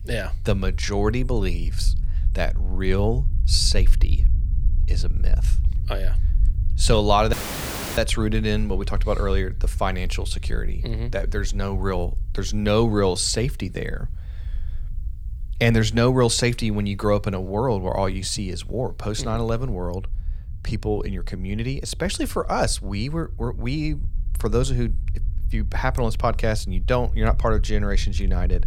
Yeah. The majority believes that real safety is a myth. Oh yeah. So a lot of that's rooted in what we talked about earlier, the financial security mm-hmm. that there's no real there's no real safety there. And there's no real safety when you grow up in a world where all you see is war. Post nine eleven world, people in your community, especially for us, we were, we're we, for those of who, if you happen on this podcast and you don't, you're not part of Generations United,